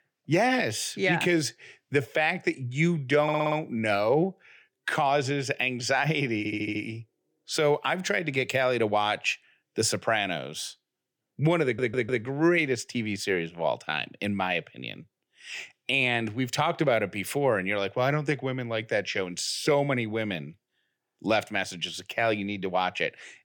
Yes, yeah. because the fact that you don't know causes anxiety. So I've tried to get Callie to watch The Sopranos. One of the greatest TV series of all time in my opinion. And we've talked about it before and you're like, "Well, I don't think women like that show and so many women" left messages to cal you need to watch it